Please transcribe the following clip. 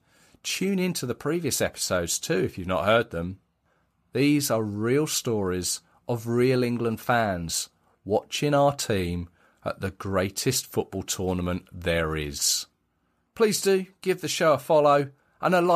tune in to the previous episodes too if you've not heard them these are real stories of real england fans watching our team at the greatest football tournament there is please do give the show a follow and a